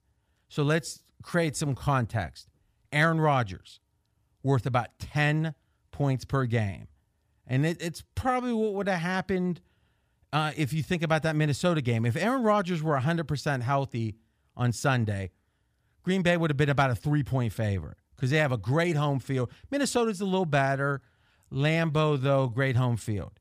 So let's create some context. Aaron Rodgers, worth about 10 points per game. And it, it's probably what would have happened uh, if you think about that Minnesota game. If Aaron Rodgers were 100% healthy on Sunday, Green Bay would have been about a three point favorite because they have a great home field. Minnesota's a little better. Lambeau, though, great home field.